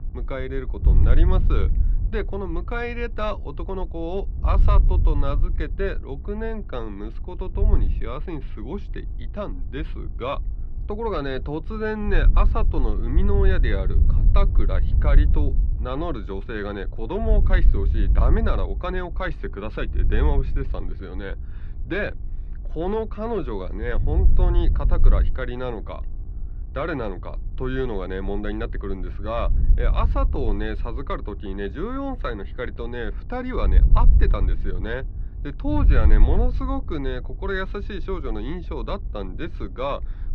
、迎え入れることになります。で、この迎え入れた男の子を、朝人と名付けて、6年間息子と共に幸せに過ごしていたんですが、ところがね突然ね朝との生みの親である片倉光と名乗る女性がね子供を介してほしい「ダメならお金を返してください」って電話をしてたんですよね。でこの彼女がね本当に片倉光なのか誰なのかというのがね問題になってくるんですが麻斗をね授かる時にね14歳の光とね2人はね会ってたんですよね。で当時はね、ものすごくね、心優しい少女の印象だったんですが